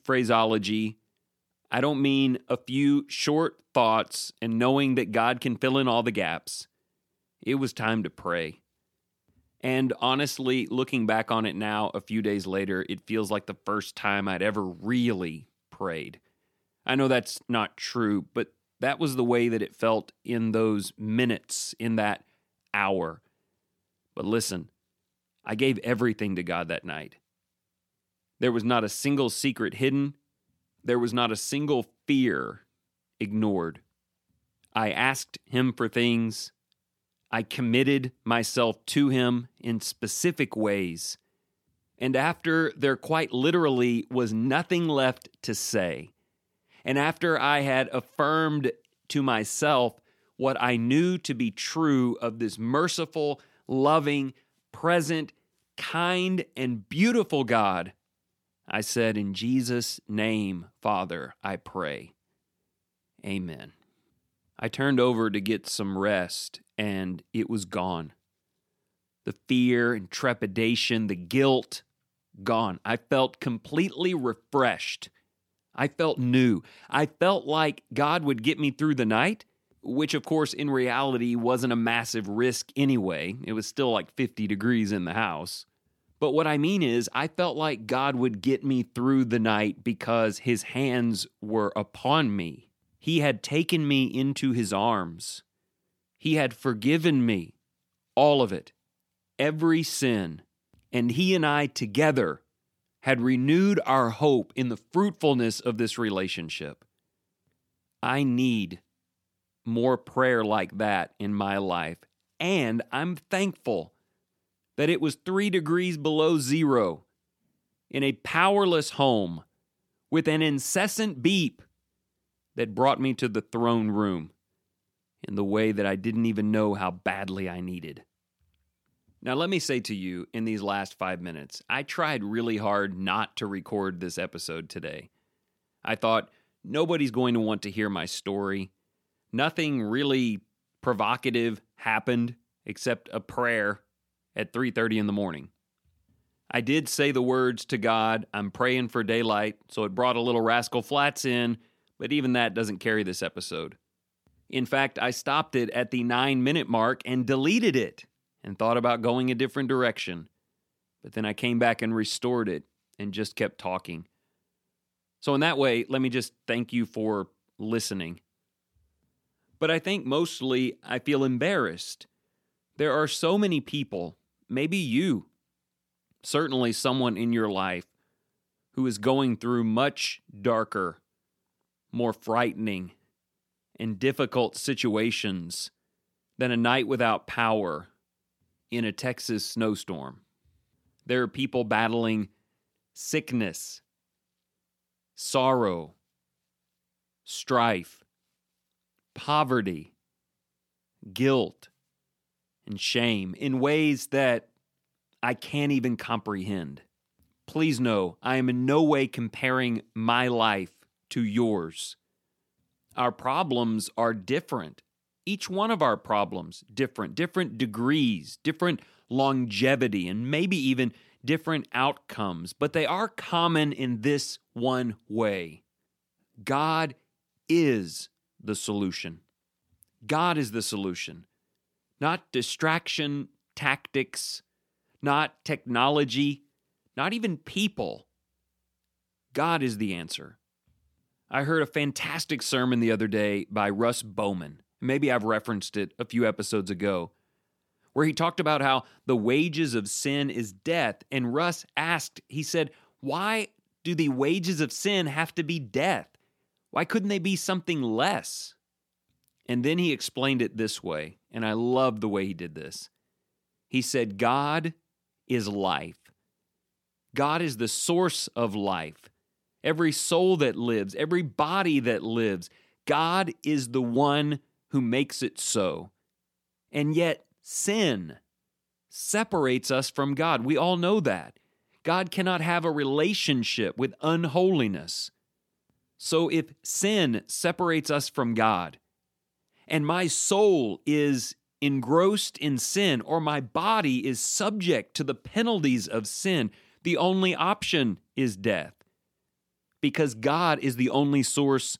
phraseology. I don't mean a few short thoughts and knowing that God can fill in all the gaps. It was time to pray. And honestly, looking back on it now, a few days later, it feels like the first time I'd ever really prayed. I know that's not true, but that was the way that it felt in those minutes, in that hour. But listen, I gave everything to God that night. There was not a single secret hidden. There was not a single fear ignored. I asked him for things. I committed myself to him in specific ways. And after there quite literally was nothing left to say, and after I had affirmed to myself what I knew to be true of this merciful, loving, present, kind, and beautiful God. I said, in Jesus' name, Father, I pray. Amen. I turned over to get some rest and it was gone. The fear and trepidation, the guilt, gone. I felt completely refreshed. I felt new. I felt like God would get me through the night, which, of course, in reality wasn't a massive risk anyway. It was still like 50 degrees in the house. But what I mean is, I felt like God would get me through the night because His hands were upon me. He had taken me into His arms. He had forgiven me all of it, every sin. And He and I together had renewed our hope in the fruitfulness of this relationship. I need more prayer like that in my life. And I'm thankful. That it was three degrees below zero in a powerless home with an incessant beep that brought me to the throne room in the way that I didn't even know how badly I needed. Now, let me say to you in these last five minutes, I tried really hard not to record this episode today. I thought nobody's going to want to hear my story. Nothing really provocative happened except a prayer at 3:30 in the morning. I did say the words to God, I'm praying for daylight. So it brought a little rascal flats in, but even that doesn't carry this episode. In fact, I stopped it at the 9-minute mark and deleted it and thought about going a different direction. But then I came back and restored it and just kept talking. So in that way, let me just thank you for listening. But I think mostly I feel embarrassed. There are so many people Maybe you, certainly someone in your life who is going through much darker, more frightening, and difficult situations than a night without power in a Texas snowstorm. There are people battling sickness, sorrow, strife, poverty, guilt. And shame in ways that I can't even comprehend. Please know, I am in no way comparing my life to yours. Our problems are different, each one of our problems different, different degrees, different longevity, and maybe even different outcomes, but they are common in this one way God is the solution. God is the solution. Not distraction tactics, not technology, not even people. God is the answer. I heard a fantastic sermon the other day by Russ Bowman. Maybe I've referenced it a few episodes ago, where he talked about how the wages of sin is death. And Russ asked, he said, Why do the wages of sin have to be death? Why couldn't they be something less? And then he explained it this way, and I love the way he did this. He said, God is life. God is the source of life. Every soul that lives, every body that lives, God is the one who makes it so. And yet, sin separates us from God. We all know that. God cannot have a relationship with unholiness. So if sin separates us from God, and my soul is engrossed in sin, or my body is subject to the penalties of sin, the only option is death. Because God is the only source